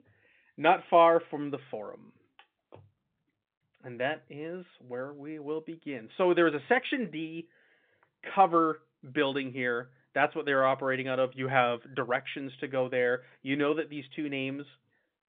not far from the Forum. And that is where we will begin. So there is a Section D cover building here. That's what they're operating out of. You have directions to go there. You know that these two names,